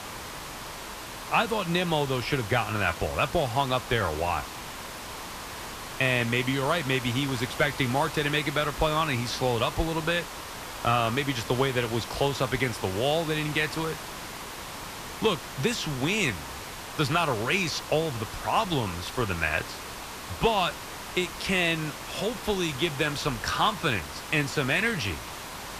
I thought Nimmo, though, should have gotten to that ball. That ball hung up there a while. And maybe you're right. Maybe he was expecting Marte to make a better play on it. He slowed up a little bit. Uh, maybe just the way that it was close up against the wall, they didn't get to it. Look, this win does not erase all of the problems for the Mets, but it can hopefully give them some confidence and some energy.